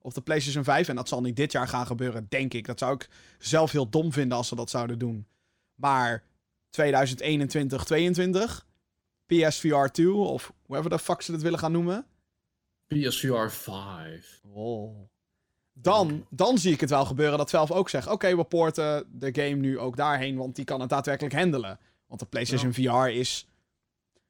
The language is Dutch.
Of de PlayStation 5. En dat zal niet dit jaar gaan gebeuren, denk ik. Dat zou ik zelf heel dom vinden als ze dat zouden doen. Maar 2021, 2022. PSVR 2. Of whatever the fuck ze het willen gaan noemen. PSVR 5. Oh. Wow. Dan, dan zie ik het wel gebeuren dat zelf ook zegt, oké, okay, we poorten de game nu ook daarheen, want die kan het daadwerkelijk handelen. Want de PlayStation ja. VR is